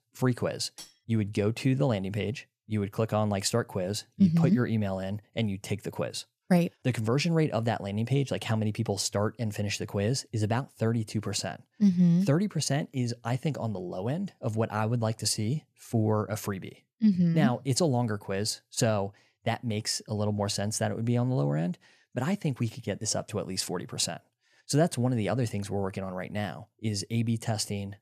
free quiz, you would go to the landing page, you would click on like start quiz, you mm-hmm. put your email in, and you take the quiz. Right. The conversion rate of that landing page, like how many people start and finish the quiz, is about 32%. Mm-hmm. 30% is I think on the low end of what I would like to see for a freebie. Mm-hmm. Now, it's a longer quiz, so that makes a little more sense that it would be on the lower end, but I think we could get this up to at least 40%. So that's one of the other things we're working on right now is A/B testing